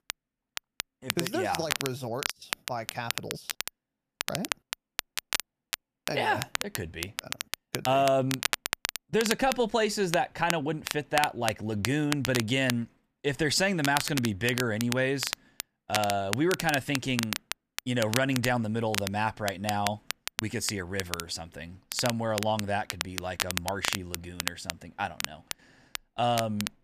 If it, there's yeah. like resorts by capitals right anyway. yeah there could be. I don't know. could be um there's a couple of places that kind of wouldn't fit that like lagoon but again if they're saying the map's going to be bigger anyways uh we were kind of thinking you know running down the middle of the map right now we could see a river or something somewhere along that could be like a marshy lagoon or something i don't know um